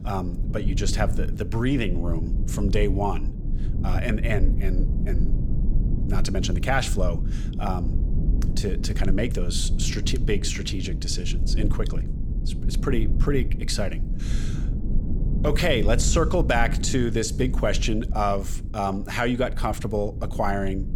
Um, But you just have the the breathing room from day one. Uh, And, and, and, and, not to mention the cash flow um, to, to kind of make those strate- big strategic decisions in quickly it's, it's pretty pretty exciting okay let's circle back to this big question of um, how you got comfortable acquiring